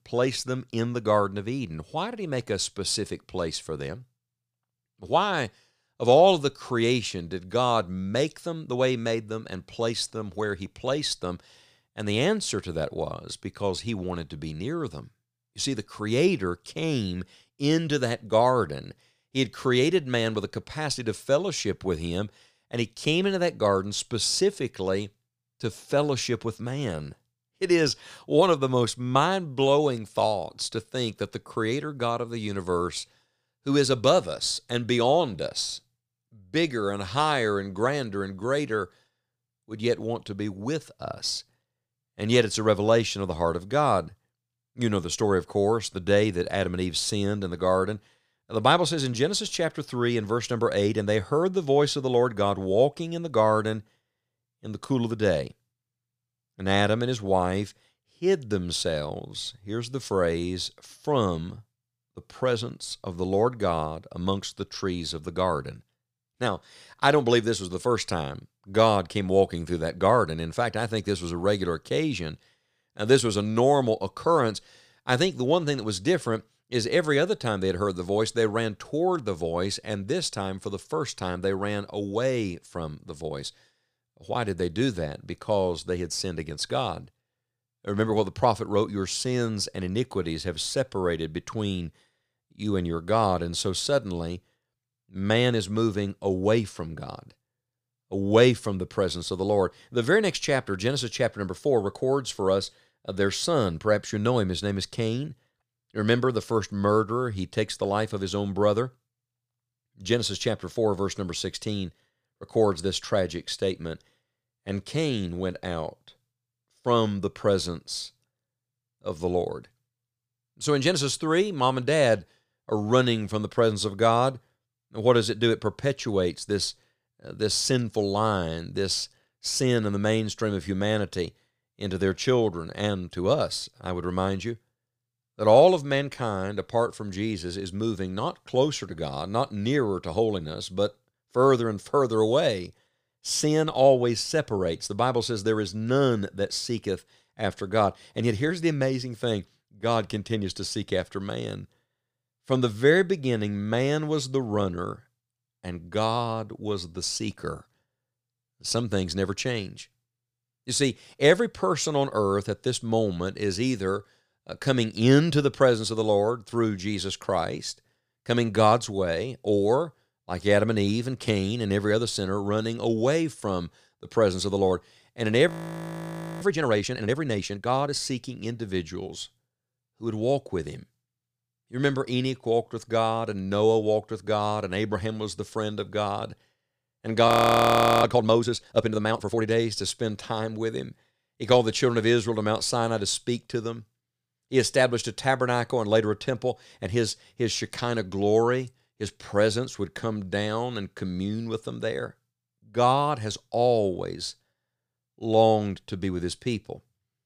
placed them in the Garden of Eden. Why did He make a specific place for them? Why? Of all of the creation, did God make them the way He made them and place them where He placed them? And the answer to that was because He wanted to be near them. You see, the Creator came into that garden. He had created man with a capacity to fellowship with Him, and He came into that garden specifically to fellowship with man. It is one of the most mind blowing thoughts to think that the Creator, God of the universe, who is above us and beyond us bigger and higher and grander and greater would yet want to be with us and yet it's a revelation of the heart of god you know the story of course the day that adam and eve sinned in the garden. the bible says in genesis chapter three and verse number eight and they heard the voice of the lord god walking in the garden in the cool of the day and adam and his wife hid themselves here's the phrase from the presence of the lord god amongst the trees of the garden now i don't believe this was the first time god came walking through that garden in fact i think this was a regular occasion and this was a normal occurrence i think the one thing that was different is every other time they had heard the voice they ran toward the voice and this time for the first time they ran away from the voice why did they do that because they had sinned against god Remember what the prophet wrote, your sins and iniquities have separated between you and your God. And so suddenly, man is moving away from God, away from the presence of the Lord. The very next chapter, Genesis chapter number 4, records for us of their son. Perhaps you know him. His name is Cain. Remember the first murderer? He takes the life of his own brother. Genesis chapter 4, verse number 16, records this tragic statement. And Cain went out. From the presence of the Lord. So in Genesis 3, mom and dad are running from the presence of God. And what does it do? It perpetuates this, uh, this sinful line, this sin in the mainstream of humanity into their children and to us, I would remind you. That all of mankind, apart from Jesus, is moving not closer to God, not nearer to holiness, but further and further away. Sin always separates. The Bible says there is none that seeketh after God. And yet, here's the amazing thing God continues to seek after man. From the very beginning, man was the runner and God was the seeker. Some things never change. You see, every person on earth at this moment is either coming into the presence of the Lord through Jesus Christ, coming God's way, or like Adam and Eve and Cain and every other sinner running away from the presence of the Lord. And in every generation and in every nation, God is seeking individuals who would walk with Him. You remember, Enoch walked with God and Noah walked with God and Abraham was the friend of God. And God called Moses up into the mount for 40 days to spend time with Him. He called the children of Israel to Mount Sinai to speak to them. He established a tabernacle and later a temple and His, his Shekinah glory. His presence would come down and commune with them there. God has always longed to be with his people.